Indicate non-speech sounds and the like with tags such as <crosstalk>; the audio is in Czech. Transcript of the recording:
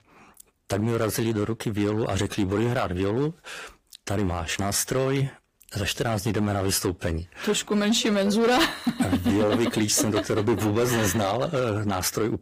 Tak mi urazili do ruky violu a řekli, budu hrát violu, tady máš nástroj, za 14 dní jdeme na vystoupení. Trošku menší menzura. <laughs> Vělový klíč jsem do té doby vůbec neznal, nástroj